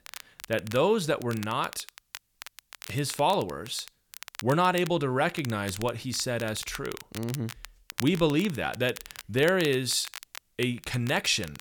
that those that were not his followers were not able to recognize what he said as true. Mm-hmm. We believe that, that there is a connection